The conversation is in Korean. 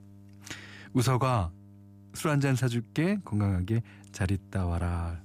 웃어가, 술 한잔 사줄게, 건강하게 잘 있다 와라.